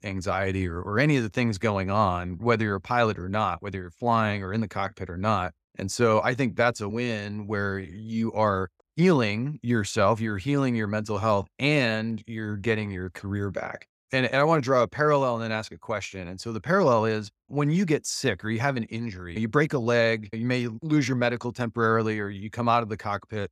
anxiety or, or any of the things going on, whether you're a pilot or not, whether you're flying or in the cockpit or not. And so I think that's a win where you are healing yourself, you're healing your mental health, and you're getting your career back. And, and I want to draw a parallel and then ask a question. And so the parallel is when you get sick or you have an injury, you break a leg, you may lose your medical temporarily, or you come out of the cockpit,